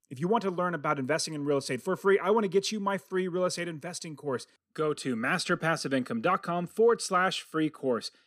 If you want to learn about investing in real estate for free, I want to get you my free real estate investing course. Go to masterpassiveincome.com forward slash free course.